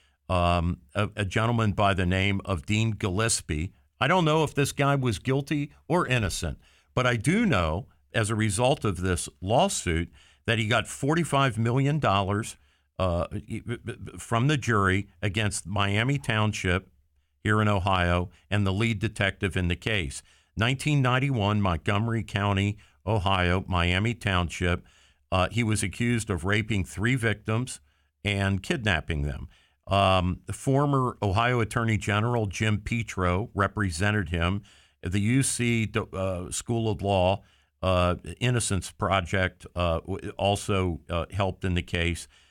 um, a, a gentleman by the name of Dean Gillespie. I don't know if this guy was guilty or innocent, but I do know as a result of this lawsuit that he got 45 million dollars uh, from the jury against Miami Township. Here in Ohio, and the lead detective in the case. 1991, Montgomery County, Ohio, Miami Township. Uh, he was accused of raping three victims and kidnapping them. Um, the former Ohio Attorney General Jim Petro represented him. The UC uh, School of Law uh, Innocence Project uh, also uh, helped in the case.